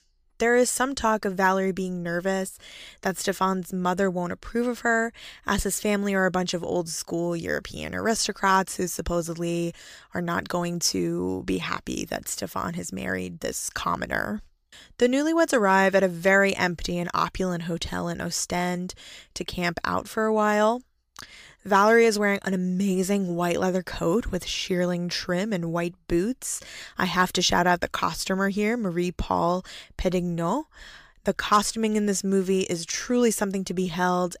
There is some talk of Valerie being nervous that Stefan's mother won't approve of her, as his family are a bunch of old-school European aristocrats who supposedly are not going to be happy that Stefan has married this commoner. The newlyweds arrive at a very empty and opulent hotel in Ostend to camp out for a while. Valerie is wearing an amazing white leather coat with shearling trim and white boots. I have to shout out the costumer here, Marie Paul Pidignot. The costuming in this movie is truly something to be held